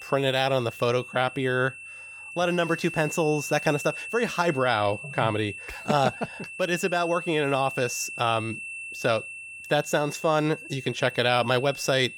print it out on the photocopier. A lot of number two pencils, that kind of stuff. Very highbrow comedy, uh, but it's about working in an office. Um, so if that sounds fun. You can check it out. My website